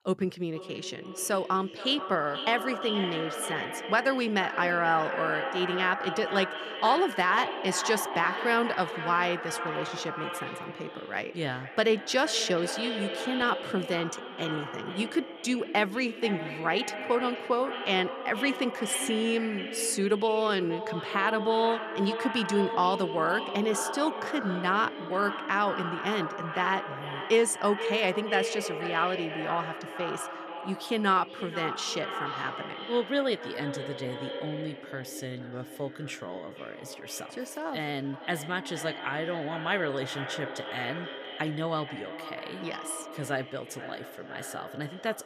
open communication. So on paper, everything made sense. Whether we met IRL or dating app, it did like all of that is just background of why this relationship made sense on paper, right? Yeah. But it just shows you you cannot prevent prevent anything. You could do everything right, quote unquote, and everything could seem suitable and compatible, and you could be doing all the work and it still could not work out in the end, and that right. is okay. I think that's just a reality we all have to face. You cannot prevent shit from happening. Well, really at the end of the day, the only person you have full control over is yourself. It's yourself. And as much as like I don't want my relationship to end, I know I'll be okay. Yes. Because I built a life for myself. And I think that's